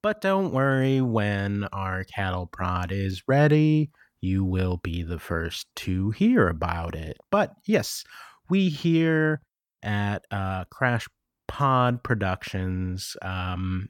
But don't worry. When our cattle prod is ready, you will be the first to hear about it. But yes, we here at uh, Crash Pod Productions, um,